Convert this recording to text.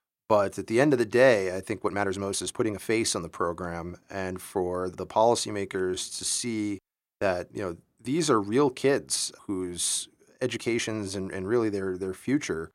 but at the end of the day i think what matters most is putting a face on the program and for the policymakers to see that you know these are real kids whose educations and, and really their, their future